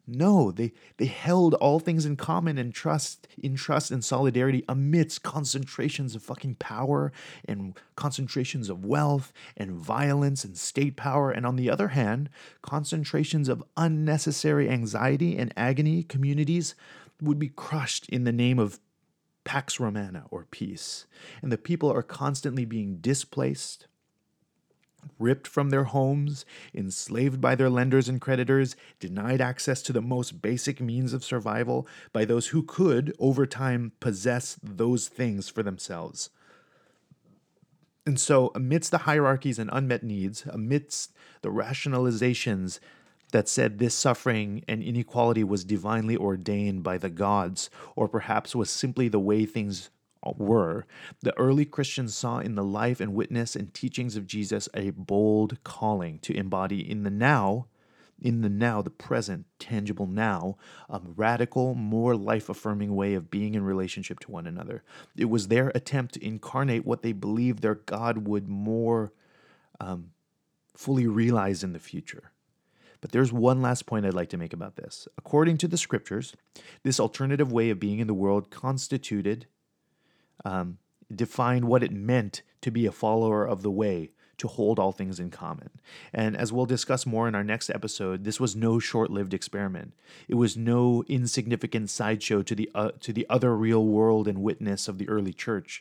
No, they, they held all things in common and trust in trust and solidarity amidst concentrations of fucking power and concentrations of wealth and violence and state power. And on the other hand, concentrations of unnecessary anxiety and agony, communities would be crushed in the name of Pax Romana or peace. And the people are constantly being displaced. Ripped from their homes, enslaved by their lenders and creditors, denied access to the most basic means of survival by those who could, over time, possess those things for themselves. And so, amidst the hierarchies and unmet needs, amidst the rationalizations that said this suffering and inequality was divinely ordained by the gods, or perhaps was simply the way things were, the early Christians saw in the life and witness and teachings of Jesus a bold calling to embody in the now, in the now, the present, tangible now, a radical, more life affirming way of being in relationship to one another. It was their attempt to incarnate what they believed their God would more um, fully realize in the future. But there's one last point I'd like to make about this. According to the scriptures, this alternative way of being in the world constituted um, define what it meant to be a follower of the way, to hold all things in common. And as we'll discuss more in our next episode, this was no short lived experiment. It was no insignificant sideshow to the, uh, to the other real world and witness of the early church.